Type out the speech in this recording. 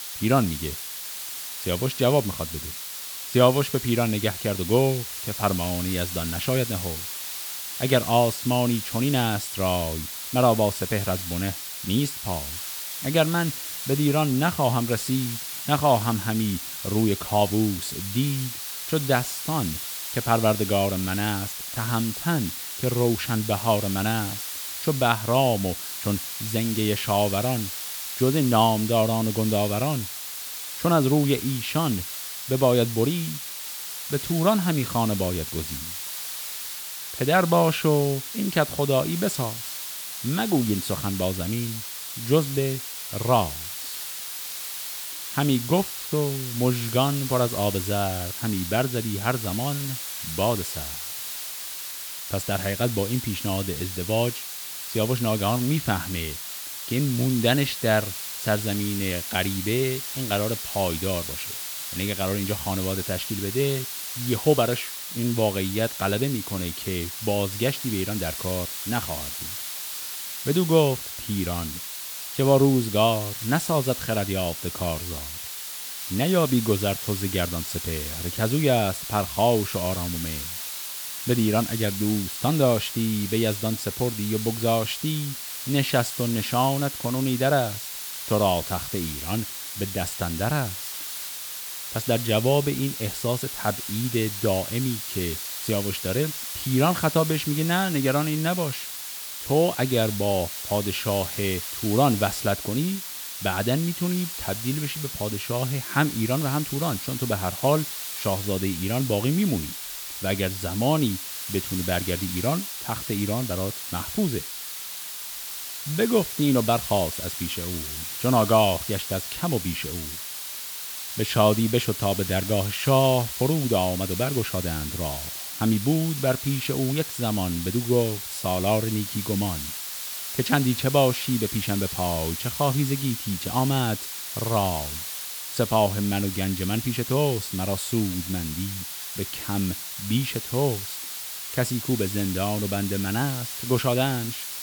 پیران میگه سیاوش جواب میخواد بده سیاوش به پیران نگه کرد و گفت که فرمانی از دان نشاید نهفت اگر آسمانی چنین است رای مرا با سپهر از بنه نیست پای اگر من به دیران نخواهم رسید نخواهم همی روی کابوس دید چو دستان که پروردگار من است تهمتن که روشن بهار من است چو بهرام و چون زنگه شاوران جز نامداران و گنداوران چون از روی ایشان به باید برید به توران همی خانه باید گزید پدر باش و این کت خدایی بساس مگو این سخن با زمین جز به راز همی گفت و مژگان پر از آب زرد همی برزدی هر زمان باد سرد پس در حقیقت با این پیشنهاد ازدواج سیاوش ناگهان میفهمه که این موندنش در سرزمین غریبه این قرار پایدار باشه یعنی قرار اینجا خانواده تشکیل بده یهو براش این واقعیت غلبه میکنه که بازگشتی به ایران در کار نخواهد بود بدو گفت پیران که با روزگار نسازد خردی کارزار نیابی گذر تو گردان سپهر کزوی است پرخاش و آرام و مهر به اگر دوستان داشتی به یزدان سپردی و بگذاشتی نشست و نشانت کنونی در است تو را تخت ایران به دستندر است پس در جواب این احساس تبعید دائمی که سیاوش داره پیران خطابش میگه نه نگران این نباش تو اگر با پادشاه توران وصلت کنی بعدا میتونی تبدیل بشی به پادشاه هم ایران و هم توران چون تو به هر حال شاهزاده ایران باقی میمونی و اگر زمانی بتونی برگردی ایران تخت ایران برات محفوظه بگفتین و برخواست از پیش اوی چون آگاه گشت از کم و بیش اوی به شادی بشد تا به درگاه شاه فرود آمد و برگشادند را همی بود بر پیش او یک زمان بدو گفت سالار نیکی گمان که چندی چه باشی به پیشم به پای چه خواهی زگیتی چه آمد رای سپاه من و گنج من پیش توست مرا من سود مندی به کم بیش توست کسی کو به زندان و بند من است گشادنش